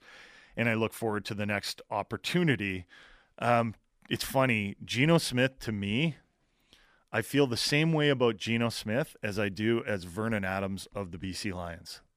and I look forward to the next opportunity." Um, it's funny gino smith to me i feel the same way about gino smith as i do as vernon adams of the bc lions